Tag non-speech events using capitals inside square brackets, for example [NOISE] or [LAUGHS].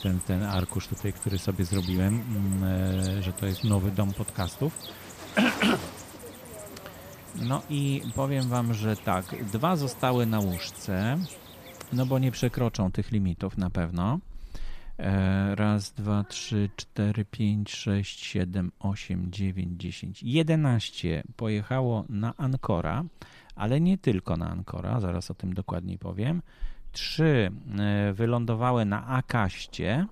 ten, ten arkusz tutaj, który sobie zrobiłem, że to jest nowy dom podcastów. [LAUGHS] No i powiem wam, że tak, dwa zostały na łóżce, no bo nie przekroczą tych limitów na pewno. Raz, dwa, trzy, cztery, pięć, sześć, siedem, osiem, dziewięć, dziesięć. jedenaście pojechało na Ancora, ale nie tylko na Ancora, zaraz o tym dokładniej powiem. Trzy wylądowały na Akaście